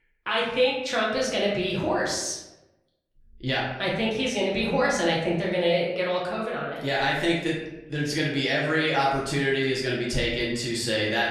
I think Trump is going to be horse. Yeah, I think he's going to be horse, and I think they're going to get all COVID on it. Yeah, I think that there's going to be every opportunity is going to be taken to say that